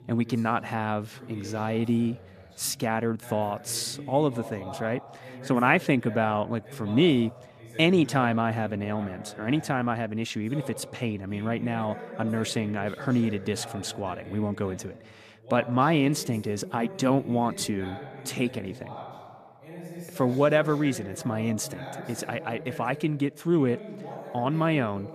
and we cannot have anxiety scattered thoughts, all of the things, right? So when I think about, like for me, anytime I have an ailment or anytime I have an issue, even if it's pain, I mean, right now I'm nursing, I have a herniated disc from squatting. We won't go into it. But my instinct is I don't want to take anything. For whatever reason, it's my instinct. It's I, I, if I can get through it on my own,